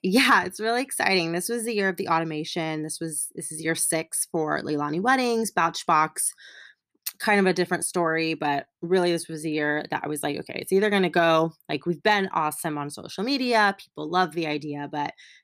yeah, it's really exciting. This was the year of the automation. This was this is year six for Leilani Weddings, Bouchbox kind of a different story but really this was a year that i was like okay it's either going to go like we've been awesome on social media people love the idea but it